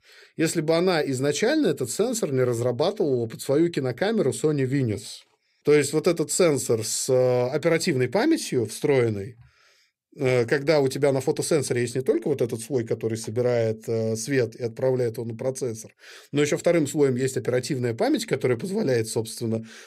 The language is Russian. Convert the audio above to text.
если бы она изначально этот сенсор не разрабатывала под свою кинокамеру Sony Venus. То есть, вот этот сенсор с оперативной памятью встроенной, когда у тебя на фотосенсоре есть не только вот этот слой, который собирает свет и отправляет его на процессор, но еще вторым слоем есть оперативная память, которая позволяет, собственно,